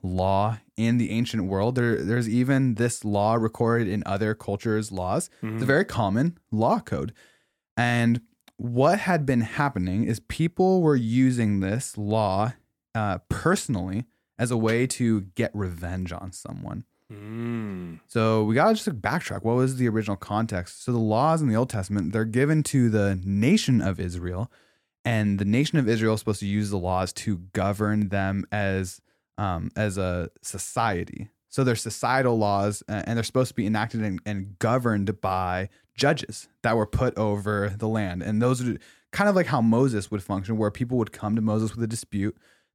law in the ancient world. There, there's even this law recorded in other cultures' laws. Mm-hmm. It's a very common law code. And what had been happening is people were using this law uh, personally as a way to get revenge on someone. So we gotta just backtrack what was the original context. So the laws in the Old Testament they're given to the nation of Israel, and the nation of Israel is supposed to use the laws to govern them as um as a society. So they're societal laws and they're supposed to be enacted and, and governed by judges that were put over the land. And those are kind of like how Moses would function, where people would come to Moses with a dispute.